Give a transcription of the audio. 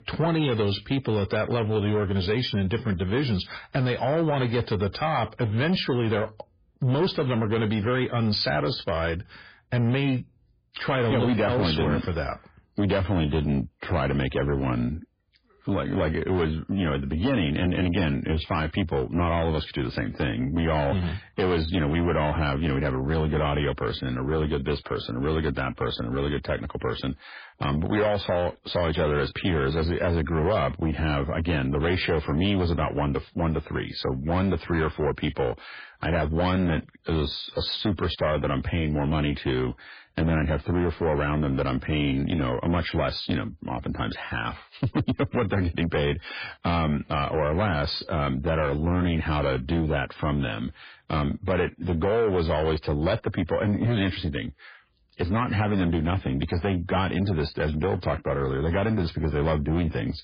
20 of those people at that level of the organization in different divisions and they all want to get to the top eventually they're most of them are going to be very unsatisfied and may try to yeah, look elsewhere for that we definitely didn't try to make everyone like like it was you know at the beginning and, and again it was five people not all of us could do the same thing we all mm-hmm. it was you know we would all have you know we'd have a really good audio person a really good this person a really good that person a really good technical person um, but we all saw, saw each other as peers as, as I grew up we'd have again the ratio for me was about one to one to three so one to three or four people i'd have one that is a, a superstar that i'm paying more money to and then I'd have three or four around them that I'm paying, you know, a much less, you know, oftentimes half of what they're getting paid, um, uh, or less, um, that are learning how to do that from them. Um, but it, the goal was always to let the people. And here's the interesting thing: it's not having them do nothing because they got into this. As Bill talked about earlier, they got into this because they love doing things.